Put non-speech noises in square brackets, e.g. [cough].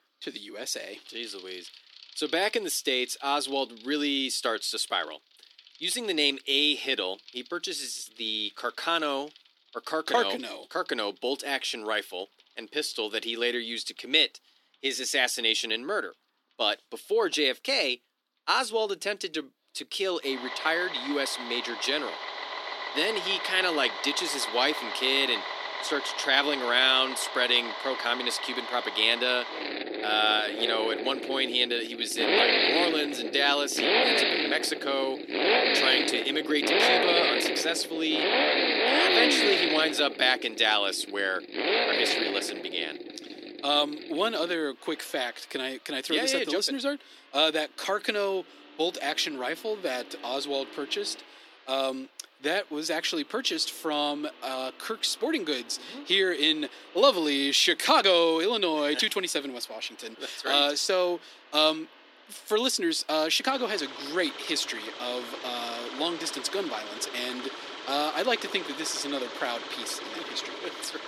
to the USA. Jeez Louise! So back in the states, Oswald really starts to spiral. Using the name A Hiddle, he purchases the Carcano or Carcano Carcano, Carcano bolt-action rifle. And pistol that he later used to commit his assassination and murder. But before JFK, Oswald attempted to to kill a retired U.S. major general. Then he kind of like ditches his wife and kid and starts traveling around, spreading pro communist Cuban propaganda. Uh, you know, at one point he ended he was in like New Orleans and Dallas. He ends up in Mexico, trying to immigrate to Cuba unsuccessfully. Eventually, he winds up back in Dallas where. Our history lesson began. Um, one other quick fact: Can I can I throw yeah, this at yeah, the listeners? In. Art uh, that Carcano bolt action rifle that Oswald purchased um, that was actually purchased from uh, Kirk Sporting Goods mm-hmm. here in lovely Chicago, Illinois, two twenty seven West Washington. [laughs] That's right. uh, so, um, for listeners, uh, Chicago has a great history of uh, long distance gun violence, and uh, I would like to think that this is another proud piece in that history. [laughs]